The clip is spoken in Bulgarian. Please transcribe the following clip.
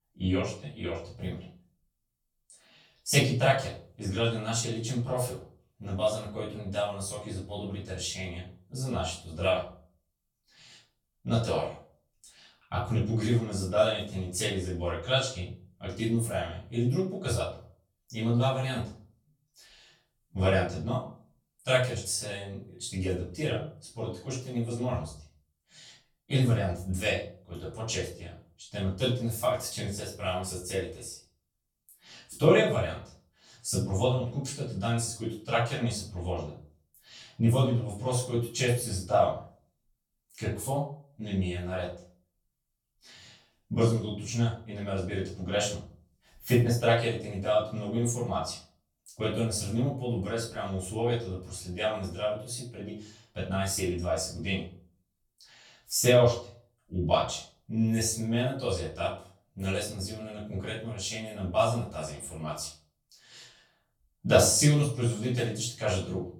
И още и още примери. Всеки тракер изгражда нашия личен профил, на база на който ни дава насоки за по-добрите решения за нашето здраве. На теория. Ако не погриваме зададените ни цели за боре крачки, активно време или друг показател, има два варианта. Вариант едно. Тракера ще, се, ще ги адаптира според текущите ни възможности. Или вариант 2, който е по-честия, ще натърти на факта, че не се справяме с целите си. Втория вариант, съпроводен от купщата данни, с които тракера ни съпровожда, ни води до въпрос, който често си задаваме. Какво не ми е наред? Бързам да уточня и не ме разбирате погрешно. Фитнес тракерите ни дават много информация, което е несравнимо по-добре спрямо условията да проследяваме здравето си преди 15 или 20 години. Все още, обаче, не сме на този етап на лесно взимане на конкретно решение на база на тази информация. Да, със сигурност производителите ще кажат друго.